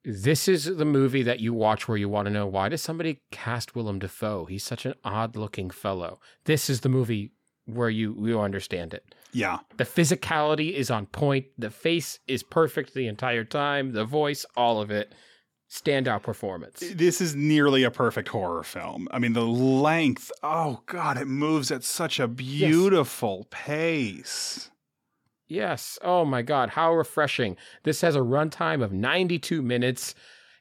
this is the movie that you watch where you want to know why does somebody cast Willem Defoe? He's such an odd-looking fellow. This is the movie. Where you, you understand it. Yeah. The physicality is on point. The face is perfect the entire time. The voice, all of it. Standout performance. This is nearly a perfect horror film. I mean, the length, oh God, it moves at such a beautiful yes. pace. Yes. Oh my God, how refreshing. This has a runtime of 92 minutes.